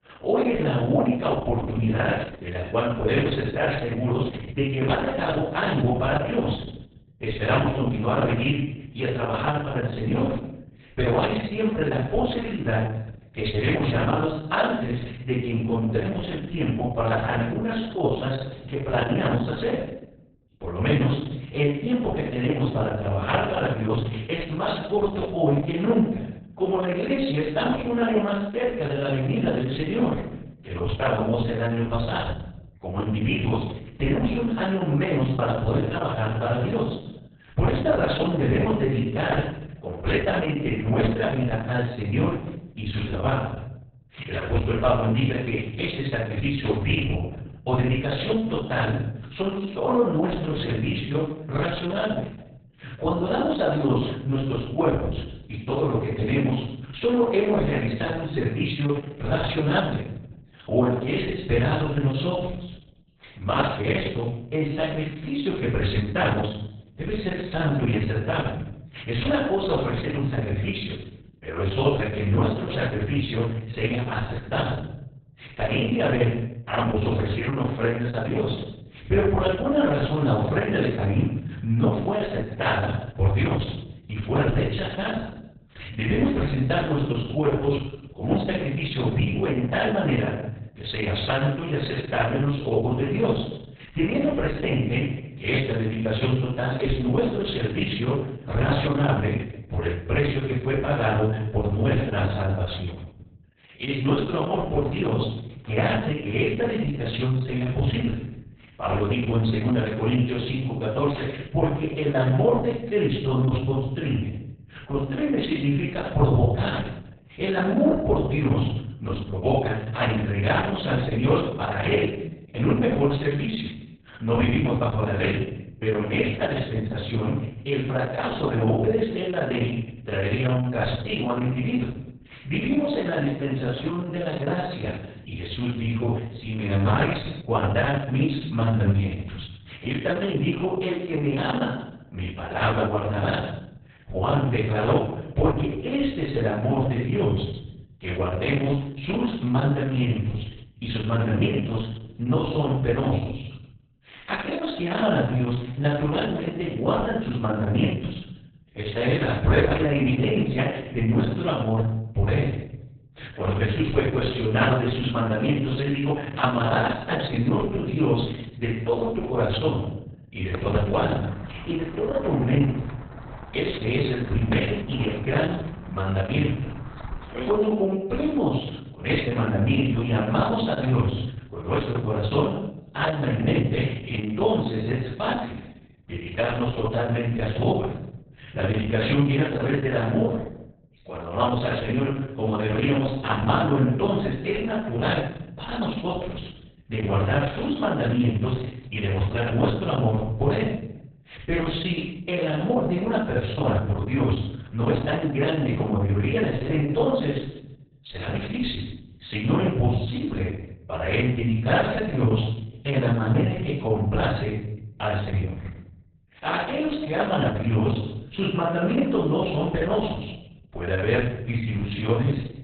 Hoy es la única oportunidad de la cual podemos estar seguros de llevar a cabo algo para Dios. Esperamos continuar a vivir y a trabajar para el Señor, pero hay siempre la posibilidad de que seremos llamados antes de que encontremos el tiempo para algunas cosas que planeamos hacer. Por lo menos, el tiempo que tenemos para trabajar para Dios es más corto hoy que nunca. Como la iglesia estamos un año más cerca de la venida del Señor que lo estábamos el año pasado. Como individuos tenemos un año menos para poder trabajar para Dios. Por esta razón debemos dedicar completamente nuestra vida al Señor. Y su trabajo. El apóstol Pablo indica que este sacrificio vivo o dedicación total son sólo nuestro servicio razonable. Cuando damos a Dios nuestros cuerpos y todo lo que tenemos, sólo hemos realizado un servicio razonable o el que es esperado de nosotros. Más que esto, el sacrificio que presentamos debe ser santo y aceptable. Es una cosa ofrecer un sacrificio pero es otra que nuestro sacrificio sea aceptado Caín y Abel ambos ofrecieron ofrendas a Dios pero por alguna razón la ofrenda de Caín no fue aceptada por Dios y fue rechazada Debemos presentar nuestros cuerpos como un sacrificio vivo en tal manera que sea santo y aceptable en los ojos de Dios teniendo presente que esta dedicación total es nuestro servicio razonable por el precio que fue pagado por nuestra salvación. Es nuestro amor por Dios que hace que esta dedicación sea posible. Pablo dijo en Segunda de Corintios 5,14, porque el amor de Cristo nos constrine. Constrine significa provocar. El amor por Dios nos provoca a entregarnos al Señor para Él en un mejor servicio. No vivimos bajo la ley. Pero en esta dispensación el fracaso de obedecer la ley traería un castigo al individuo. Vivimos en la dispensación de la gracia y Jesús dijo, si me amáis, guardad mis mandamientos. Él también dijo, el que me ama, mi palabra guardará. Juan declaró, porque este es el amor de Dios, que guardemos sus mandamientos y sus mandamientos no son penosos. Aquellos que aman a Dios naturalmente guardan sus mandamientos. Esta es la prueba y la evidencia de nuestro amor por Él. Cuando Jesús fue cuestionado de sus mandamientos, Él dijo, amarás al Señor tu Dios de todo tu corazón y de toda tu alma y de toda tu mente. Este es el primer y el gran mandamiento. Cuando cumplimos con este mandamiento y amamos a Dios con nuestro corazón, alma y mente, entonces es fácil dedicarnos totalmente a su obra. La dedicación viene a través del amor. Y cuando amamos al Señor como deberíamos amarlo, entonces es natural para nosotros de guardar sus mandamientos y demostrar nuestro amor por Él. Pero si el amor de una persona por Dios no es tan grande como debería de ser, entonces será difícil, si no imposible, para Él dedicarse a Dios. En la manera que complace al Señor. A aquellos que aman a Dios, sus mandamientos no son penosos. Puede haber disilusiones,